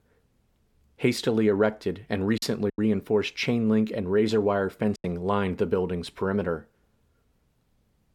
Hastily erected and recently reinforced chain link and razor wire fencing lined the building's perimeter.